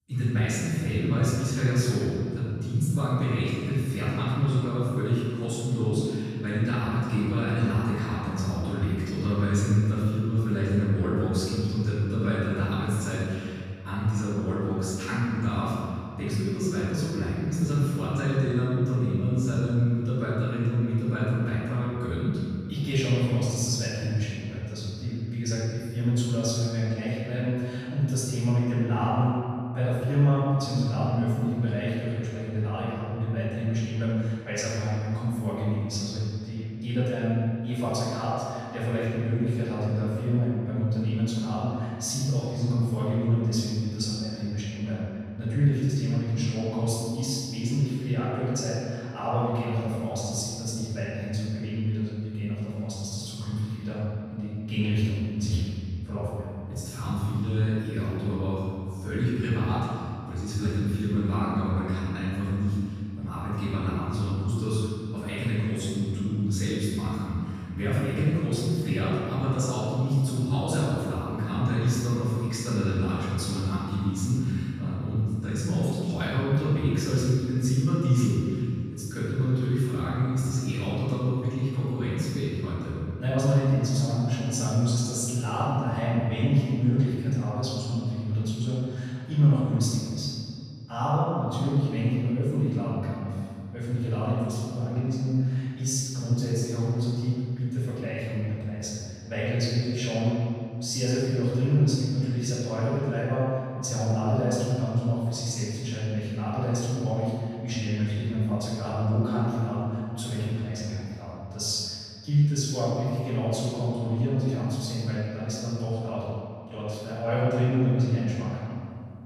In den meisten Fällen war es bisher ja so, der Dienstwagenberechtigte fährt manchmal sogar völlig kostenlos, weil ihm der Arbeitgeber eine Ladekarte ins Auto legt oder weil es in der Firma vielleicht eine Wallbox gibt und der Mitarbeiter in der Arbeitszeit an dieser Wallbox tanken darf. Denkst du, wird das weiter so bleiben? Ist das ein Vorteil, den ein Unternehmen seinen Mitarbeiterinnen und Mitarbeitern weiter gönnt? Ich gehe schon davon aus, dass das weiterhin bestehen bleibt. Also die, wie gesagt, die Firmenzulassungen werden gleich bleiben und das Thema mit dem Laden. Bei der Firma bzw. Laden im öffentlichen Bereich durch entsprechende Ladekarten wird weiterhin bestehen bleiben, weil es einfach ein Komfortgewinn ist. Also die, jeder, der ein E-Fahrzeug hat, der vielleicht die Möglichkeit hat, in der Firma, beim Unternehmen zu laden, sieht auch diesen Komfortgewinn und deswegen wird das auch weiterhin bestehen bleiben. Natürlich, das Thema mit den Stromkosten ist wesentlich für die aktuelle Zeit, aber wir gehen auch davon aus, dass sich das nicht weiterhin so bewegen wird. Also wir gehen auch davon aus, dass das zukünftig wieder in die Gegenrichtung mhm. sich bewegt. Verlaufen wird. Jetzt fahren viele E-Auto aber auch völlig privat oder oh, es ist vielleicht ein Firmenwagen, aber man kann einfach nicht beim Arbeitgeber laden, sondern muss das auf eigene Kosten tun, selbst machen. Wer auf eigene Kosten fährt, aber das Auto nicht zu Hause aufladen kann, der ist dann auf externe Ladestationen angewiesen und da ist man oft teurer unterwegs als mit Benzin oder Diesel. Jetzt könnte man natürlich fragen, ist das E-Auto dann noch wirklich konkurrenzfähig heute? Nein, naja, was man in dem Zusammenhang schon sagen muss, ist, dass Laden daheim, wenn ich die Möglichkeit habe, das muss man natürlich immer dazu sagen, immer noch günstiger ist. Aber natürlich, wenn ich nur öffentlich laden kann, auf öffentliche Ladeinfrastruktur angewiesen bin, ist grundsätzlich auch unser Tipp, bitte Vergleichung der Preise, weil das wirklich schon... Sehr, sehr viel noch drinnen. Es gibt natürlich sehr teure Betreiber mit sehr hohen Ladeleistungen. Da muss man auch für sich selbst entscheiden, welche Ladeleistung brauche ich, wie schnell möchte ich mein Fahrzeug laden, wo kann ich laden und zu welchen Preisen kann ich laden. Und das gilt es vorab wirklich genau zu kontrollieren und sich anzusehen, weil da ist dann doch da oder dort der Euro drin, an dem man sich einsparen kann.